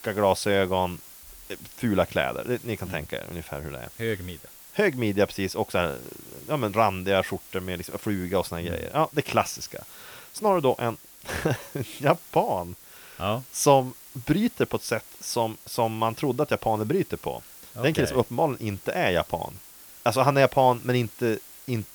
glasögon Fula kläder, det, ni kan tänka er mm. ungefär hur det är Hög midja Hög media precis, också, och så här Ja men randiga skjortor med liksom och Fluga och såna mm. grejer, ja det klassiska Snarare då en Japan ja. Som bryter på ett sätt som Som man trodde att japaner bryter på okay. Den killen som inte är japan Alltså han är japan men inte